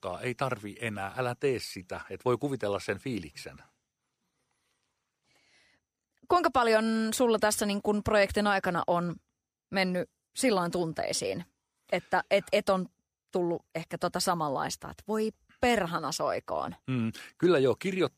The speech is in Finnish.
ei tarvi enää, älä tee sitä, että voi kuvitella sen fiiliksen. Kuinka paljon sulla tässä niin kun projektin aikana on mennyt silloin tunteisiin, että et, et, on tullut ehkä tota samanlaista, että voi Mm, kyllä joo,